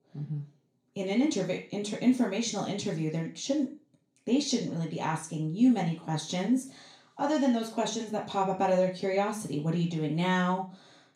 in an intervi- inter- informational interview shouldn't, they shouldn't really be asking you many questions other than those questions that pop up out of their curiosity what are you doing now